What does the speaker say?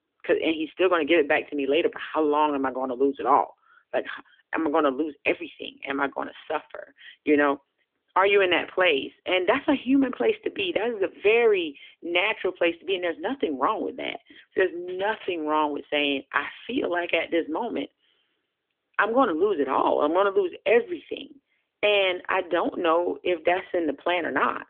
and He's still going to give it back to me later. But how long am I going to lose it all? Like, how, am I going to lose everything? Am I going to suffer? You know. Are you in that place? And that's a human place to be. That is a very natural place to be. And there's nothing wrong with that. There's nothing wrong with saying, I feel like at this moment, I'm going to lose it all. I'm going to lose everything. And I don't know if that's in the plan or not.